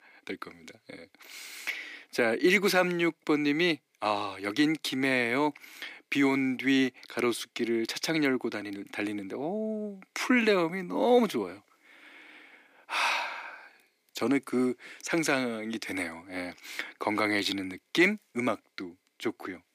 될 겁니다. 네. 자, 일구삼육 번님이 아 여긴 김해예요. 비온 뒤 가로수길을 차창 열고 달리는 달리는데 오 풀내음이 너무 좋아요. 하, 저는 그 상상이 되네요. 네, 건강해지는 느낌, 음악도 좋고요.